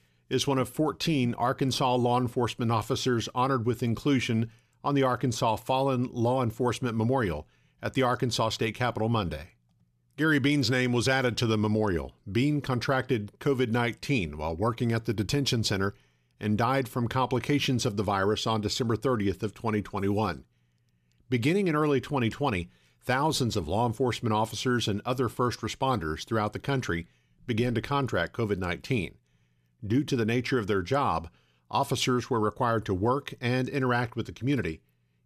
is one of 14 arkansas law enforcement officers honored with inclusion on the arkansas fallen law enforcement memorial at the arkansas state capitol monday Gary Bean's name was added to the memorial. Bean contracted COVID-19 while working at the detention center, and died from complications of the virus on December 30th of 2021. Beginning in early 2020, thousands of law enforcement officers and other first responders throughout the country began to contract COVID-19. Due to the nature of their job, officers were required to work and interact with the community,